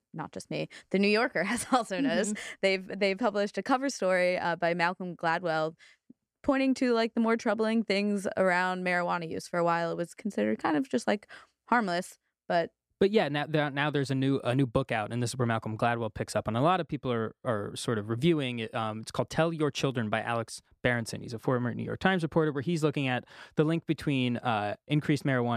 not just me. The New Yorker has also noticed. they've they published a cover story uh, by Malcolm Gladwell, pointing to like the more troubling things around marijuana use. For a while, it was considered kind of just like harmless, but. But yeah, now there's a new, a new book out, and this is where Malcolm Gladwell picks up. And a lot of people are, are sort of reviewing it. Um, it's called Tell Your Children by Alex Berenson. He's a former New York Times reporter, where he's looking at the link between uh, increased